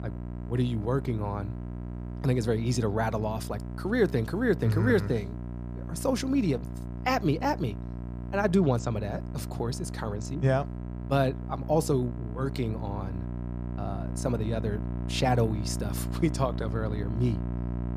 like, what are you working on? I think it's very easy to rattle off like career thing, career thing, mm-hmm. career thing, or social media, at me, at me. And I do want some of that, of course, it's currency. Yeah. But I'm also working on uh, some of the other shadowy stuff we talked of earlier me